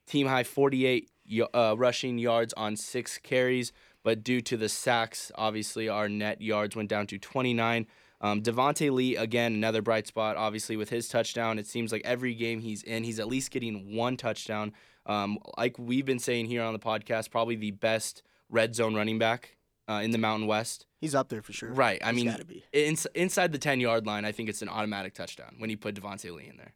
team high 48 y- uh, rushing yards on six carries, but due to the sacks, obviously our net yards went down to 29. Um, Devontae Lee, again, another bright spot, obviously, with his touchdown. It seems like every game he's in, he's at least getting one touchdown. Um, like we've been saying here on the podcast, probably the best red zone running back. Uh, in the Mountain West. He's up there for sure. Right. I mean, it's gotta be. In, inside the 10 yard line, I think it's an automatic touchdown when he put Devontae Lee in there.